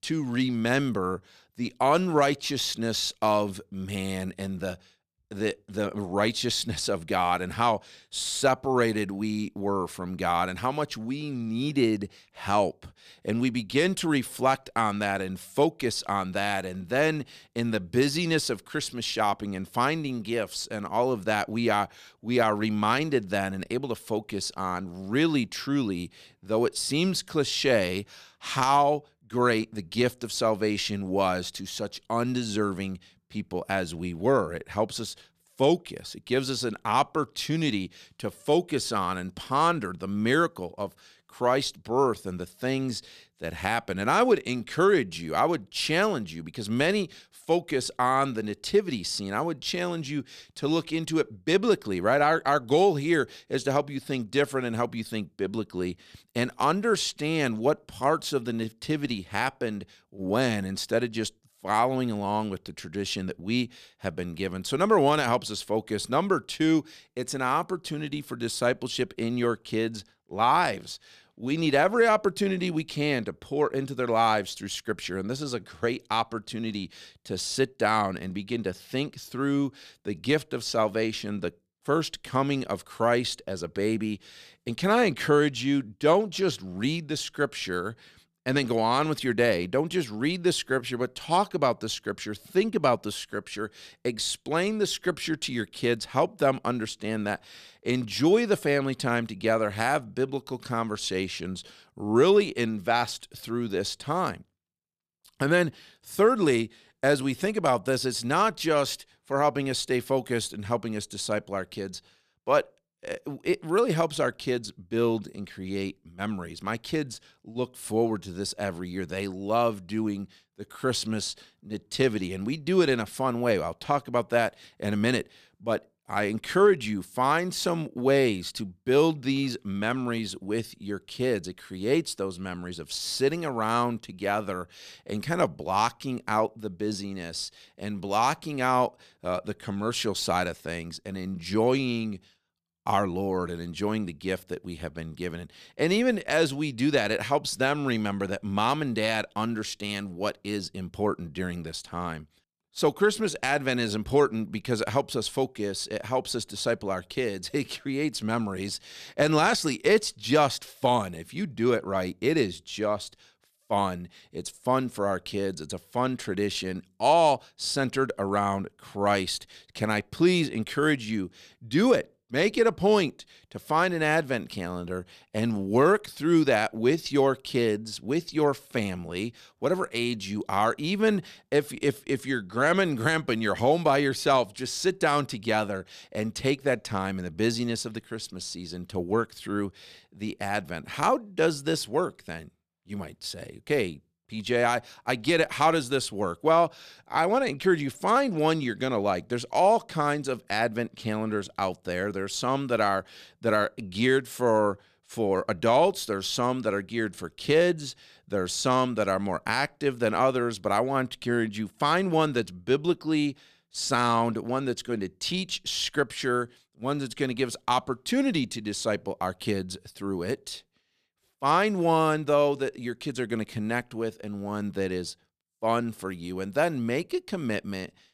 To remember the unrighteousness of man and the, the the righteousness of God and how separated we were from God and how much we needed help. And we begin to reflect on that and focus on that. And then in the busyness of Christmas shopping and finding gifts and all of that, we are we are reminded then and able to focus on really truly, though it seems cliche, how Great, the gift of salvation was to such undeserving people as we were. It helps us focus it gives us an opportunity to focus on and ponder the miracle of christ's birth and the things that happen and i would encourage you i would challenge you because many focus on the nativity scene i would challenge you to look into it biblically right our, our goal here is to help you think different and help you think biblically and understand what parts of the nativity happened when instead of just Following along with the tradition that we have been given. So, number one, it helps us focus. Number two, it's an opportunity for discipleship in your kids' lives. We need every opportunity we can to pour into their lives through Scripture. And this is a great opportunity to sit down and begin to think through the gift of salvation, the first coming of Christ as a baby. And can I encourage you, don't just read the Scripture. And then go on with your day. Don't just read the scripture, but talk about the scripture. Think about the scripture. Explain the scripture to your kids. Help them understand that. Enjoy the family time together. Have biblical conversations. Really invest through this time. And then, thirdly, as we think about this, it's not just for helping us stay focused and helping us disciple our kids, but it really helps our kids build and create memories. My kids look forward to this every year. They love doing the Christmas nativity, and we do it in a fun way. I'll talk about that in a minute. But I encourage you find some ways to build these memories with your kids. It creates those memories of sitting around together and kind of blocking out the busyness and blocking out uh, the commercial side of things and enjoying our lord and enjoying the gift that we have been given and even as we do that it helps them remember that mom and dad understand what is important during this time so christmas advent is important because it helps us focus it helps us disciple our kids it creates memories and lastly it's just fun if you do it right it is just fun it's fun for our kids it's a fun tradition all centered around christ can i please encourage you do it Make it a point to find an advent calendar and work through that with your kids, with your family, whatever age you are. Even if, if, if you're grandma and grandpa and you're home by yourself, just sit down together and take that time in the busyness of the Christmas season to work through the advent. How does this work then? You might say, okay pj I, I get it how does this work well i want to encourage you find one you're going to like there's all kinds of advent calendars out there there's some that are that are geared for, for adults there's some that are geared for kids there's some that are more active than others but i want to encourage you find one that's biblically sound one that's going to teach scripture one that's going to give us opportunity to disciple our kids through it Find one though that your kids are going to connect with, and one that is fun for you, and then make a commitment